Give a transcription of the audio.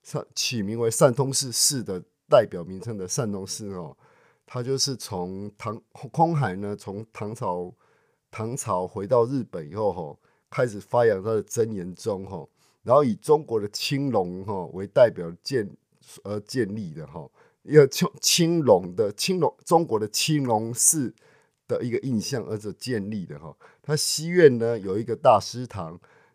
上起名为善通寺寺的。代表名称的善隆寺哦，他就是从唐空海呢，从唐朝唐朝回到日本以后哈，开始发扬他的真言宗哈，然后以中国的青龙哈为代表建呃建立的哈，一青青龙的青龙中国的青龙寺的一个印象而且建立的哈，他西院呢有一个大师堂